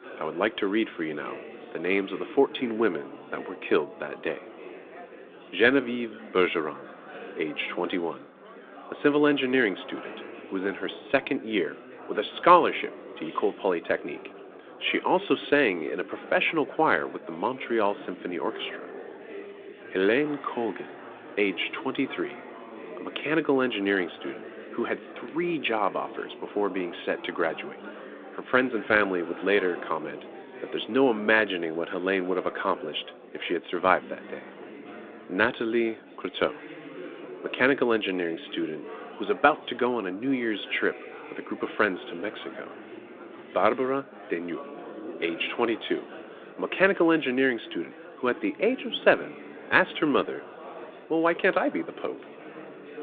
i would like to read for you now the names of the fourteen women that were killed that day genevieve bergeron age twenty one a civil engineering student who was in her second year with a scholarship to ecole polytechnique she also sang in a professional choir with the montreal symphony orchestra helene colgan age twenty three a mechanical engineering student who had three job offers before being set to graduate. Her friends and family would later comment that there's no imagining what Helene would have accomplished if she had survived that day. Nathalie Croteau, mechanical engineering student who's about to go on a New Year's trip with a group of friends to Mexico. Barbara Denur, age 22, a mechanical engineering student who at the age of seven asked her mother, well, why can't I be the Pope?